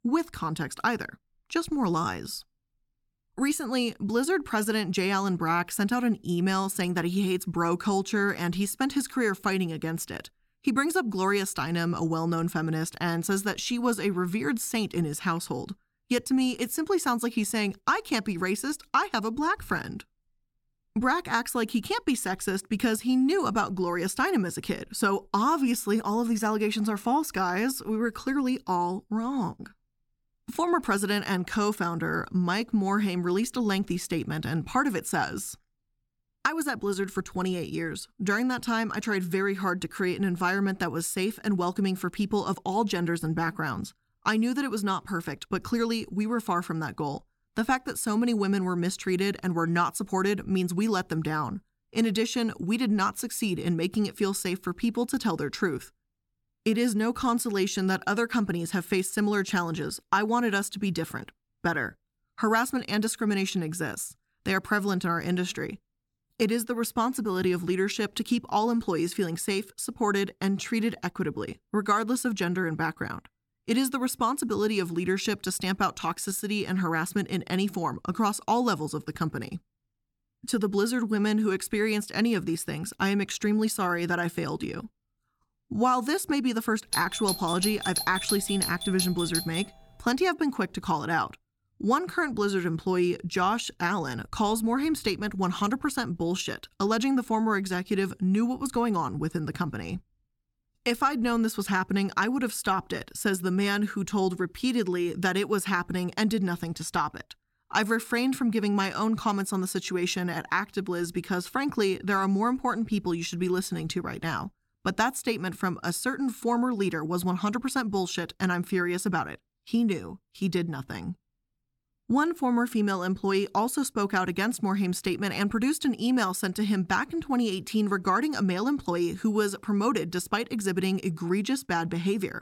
with context either. Just more lies. Recently, Blizzard president J. Allen Brack sent out an email saying that he hates bro culture and he spent his career fighting against it. He brings up Gloria Steinem, a well-known feminist, and says that she was a revered saint in his household. Yet to me, it simply sounds like he's saying, I can't be racist, I have a black friend. Brack acts like he can't be sexist because he knew about Gloria Steinem as a kid. So obviously all of these allegations are false, guys. We were clearly all wrong. Former president and co-founder Mike Morhaime released a lengthy statement, and part of it says, "I was at Blizzard for 28 years. During that time, I tried very hard to create an environment that was safe and welcoming for people of all genders and backgrounds. I knew that it was not perfect, but clearly we were far from that goal. The fact that so many women were mistreated and were not supported means we let them down. In addition, we did not succeed in making it feel safe for people to tell their truth." It is no consolation that other companies have faced similar challenges. I wanted us to be different, better. Harassment and discrimination exist, they are prevalent in our industry. It is the responsibility of leadership to keep all employees feeling safe, supported, and treated equitably, regardless of gender and background. It is the responsibility of leadership to stamp out toxicity and harassment in any form across all levels of the company. To the Blizzard women who experienced any of these things, I am extremely sorry that I failed you. While this may be the first actual apology I've actually seen Activision Blizzard make, plenty have been quick to call it out. One current Blizzard employee, Josh Allen, calls Morheim's statement 100% bullshit, alleging the former executive knew what was going on within the company. "If I'd known this was happening, I would have stopped it," says the man who told repeatedly that it was happening and did nothing to stop it. I've refrained from giving my own comments on the situation at Activision because frankly, there are more important people you should be listening to right now. But that statement from a certain former leader was 100% bullshit, and I'm furious about it. He knew he did nothing. One former female employee also spoke out against Morhaim's statement and produced an email sent to him back in 2018 regarding a male employee who was promoted despite exhibiting egregious bad behavior.